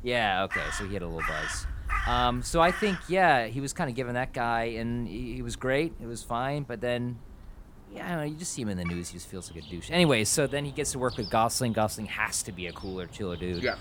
okay. So he had a little buzz. Um, so I think, yeah, he was kind of giving that guy, and he, he was great. It was fine. But then. Yeah, I don't know, you just see him in the news. He just feels like a douche. Anyway, so then he gets to work with Gosling. Gosling has to be a cooler, chiller dude.